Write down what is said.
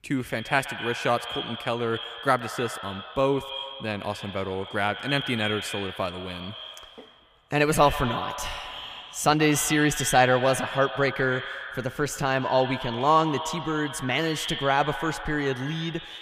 two fantastic wrist shots. Colton Keller grabbed assists on both. Then Austin Bettel grabbed an empty netter to solidify the win. And it was all for naught. Sunday's series decider was a heartbreaker. For the first time all weekend long, the T Birds managed to grab a first period lead,